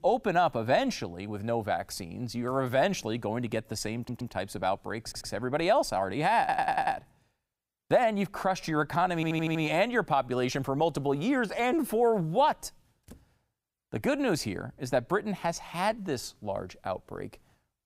open up eventually with no vaccines, you're eventually going to get the same types of outbreaks everybody else already had. Then you've crushed your economy and your population for multiple years. And for what? The good news here is that Britain has had this large outbreak